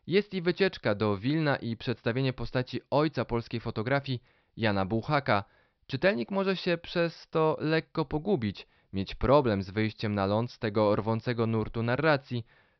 Jest i wycieczka do Wilna i przedstawienie postaci ojca polskiej fotografii Jana Bułhaka. Czytelnik może się przez to lekko pogubić, mieć problem z wyjściem na ląd z tego rwącego nurtu narracji.